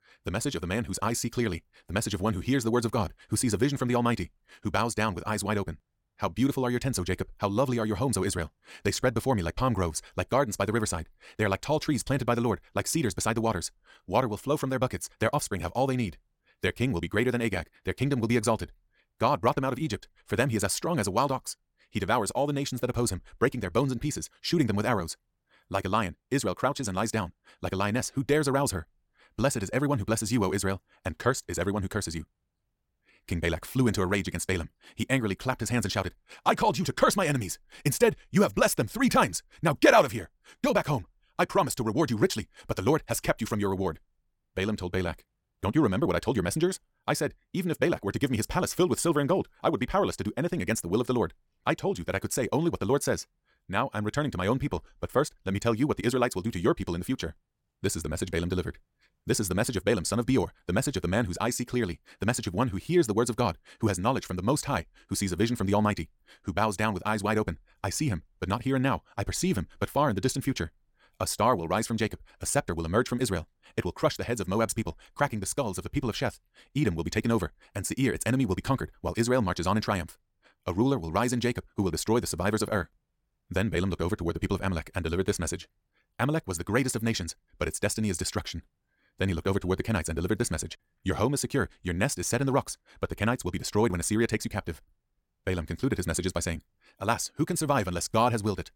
the message of the man whose eyes see clearly. The message of one who hears the words of God, who sees a vision from the Almighty, who bows down with eyes wide open. How beautiful are your tents, O Jacob! How lovely are your homes, O Israel! They spread before me like palm groves, like gardens by the riverside. They are like tall trees planted by the Lord, like cedars beside the waters. Water will flow from their buckets. Their offspring have all they need. Their king will be greater than Agag. Their kingdom will be exalted. God brought them out of Egypt. For them he is as strong as a wild ox. He devours all the nations that oppose him, breaking their bones in pieces, shooting them with arrows. Like a lion, Israel crouches and lies down, like a lioness who dares arouse her. Blessed is everyone who blesses you, O Israel, and cursed is everyone who curses you. King Balak flew into a rage against Balaam. He angrily clapped his hands and shouted, I called you to curse my enemies. Instead, you have blessed them three times. Now get out of here. Go back home. I promised to reward you richly, but the Lord has kept you from your reward. Balaam told Balak, Don't you remember what I told your messengers? I said, Even if Balak were to give me his palace filled with silver and gold, I would be powerless to do anything against the will of the Lord. I told you that I could say only what the Lord says. Now I am returning to my own people, but first let me tell you what the Israelites will do to your people in the future. This is the message Balaam delivered. This is the message of Balaam, son of Beor, the message of the man whose eyes see clearly, the message of one who hears the words of God, who has knowledge from the Most High, who sees a vision from the Almighty, who bows down with eyes wide open. I see him, but not here and now. I perceive him, but far in the distant future. A star will rise from Jacob, a scepter will emerge from Israel. It will crush the heads of Moab's people, cracking the skulls of the people of Sheth. Edom will be taken over, and Seir, its enemy, will be conquered, while Israel marches on in triumph. A ruler will rise in Jacob who will destroy the survivors of Ur. Then Balaam looked over toward the people of Amalek and delivered this message Amalek was the greatest of nations, but its destiny is destruction. Then he looked over toward the Kenites and delivered this message: "Your home is secure, your nest is set in the rocks, but the Kenites will be destroyed when Assyria takes you captive." Balaam concluded his messages by saying: "Alas! who can survive unless God has willed it?